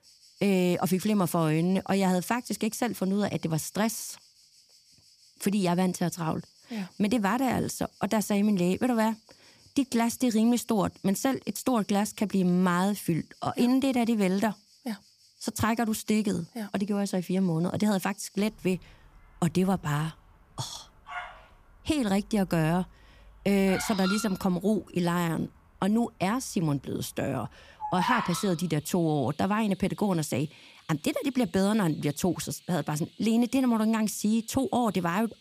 Øh, og fik flimmer for øjnene. Og jeg havde faktisk ikke selv fundet ud af, at det var stress, fordi jeg var til at travle. Ja. Men det var det altså. Og der sagde min læge, vil du være? dit glas, det er rimelig stort, men selv et stort glas kan blive meget fyldt, og ja. inden det er, det de vælter, ja. så trækker du stikket, ja. og det gjorde jeg så i fire måneder, og det havde jeg faktisk let ved, og det var bare åh, helt rigtigt at gøre, øh, så der ligesom kom ro i lejren, og nu er Simon blevet større, og har passeret de der to år. Der var en af pædagogerne, der sagde, det der det bliver bedre, når han bliver to, så havde jeg bare sådan, Lene, det må du ikke engang sige, to år, det var jo et